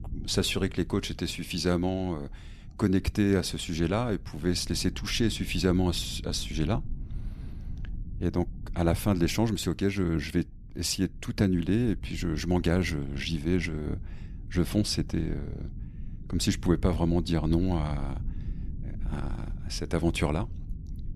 s'assurer que les coachs étaient suffisamment euh, connectés à ce sujet-là et pouvaient se laisser toucher suffisamment à ce, à ce sujet-là. Et donc, à la fin de l'échange, je me suis dit, OK, je, je vais essayer de tout annuler et puis je, je m'engage, j'y vais, je, je fonce. C'était euh, comme si je ne pouvais pas vraiment dire non à, à, à cette aventure-là.